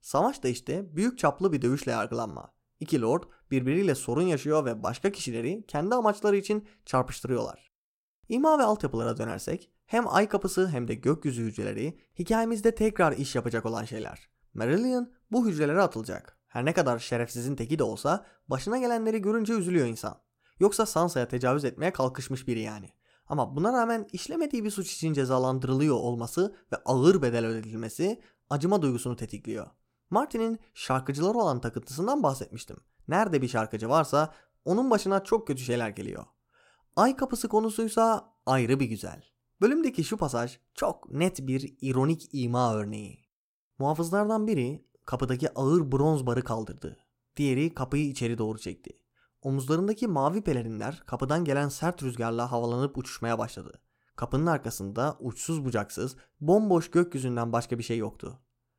Savaş da işte büyük çaplı bir dövüşle yargılanma. İki lord birbiriyle sorun yaşıyor ve başka kişileri kendi amaçları için çarpıştırıyorlar. İma ve altyapılara dönersek hem ay kapısı hem de gökyüzü hücreleri hikayemizde tekrar iş yapacak olan şeyler. Merillion bu hücrelere atılacak. Her ne kadar şerefsizin teki de olsa başına gelenleri görünce üzülüyor insan. Yoksa Sansa'ya tecavüz etmeye kalkışmış biri yani. Ama buna rağmen işlemediği bir suç için cezalandırılıyor olması ve ağır bedel ödedilmesi acıma duygusunu tetikliyor. Martin'in şarkıcıları olan takıntısından bahsetmiştim. Nerede bir şarkıcı varsa onun başına çok kötü şeyler geliyor. Ay kapısı konusuysa ayrı bir güzel. Bölümdeki şu pasaj çok net bir ironik ima örneği. Muhafızlardan biri kapıdaki ağır bronz barı kaldırdı. Diğeri kapıyı içeri doğru çekti. Omuzlarındaki mavi pelerinler kapıdan gelen sert rüzgarla havalanıp uçuşmaya başladı. Kapının arkasında uçsuz bucaksız, bomboş gökyüzünden başka bir şey yoktu.